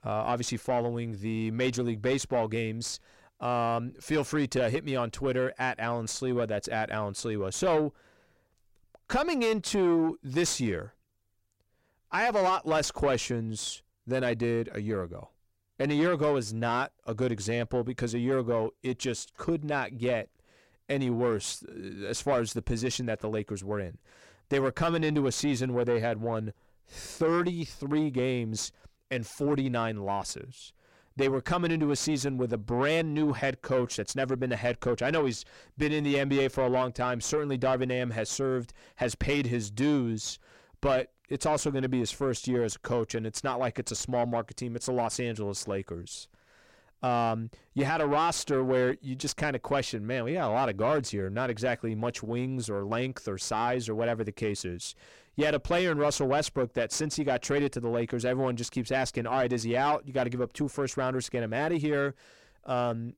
uh, obviously following the Major League Baseball games, um, feel free to hit me on Twitter, at Alan Slewa. That's at Alan Slewa. So. Coming into this year, I have a lot less questions than I did a year ago. And a year ago is not a good example because a year ago, it just could not get any worse as far as the position that the Lakers were in. They were coming into a season where they had won 33 games and 49 losses. They were coming into a season with a brand new head coach that's never been a head coach. I know he's been in the NBA for a long time. Certainly, Darvin Am has served, has paid his dues, but it's also going to be his first year as a coach. And it's not like it's a small market team, it's the Los Angeles Lakers. Um, you had a roster where you just kind of questioned, man, we got a lot of guards here, not exactly much wings or length or size or whatever the case is. You had a player in Russell Westbrook that since he got traded to the Lakers, everyone just keeps asking, all right, is he out? You got to give up two first rounders to get him out of here. Um,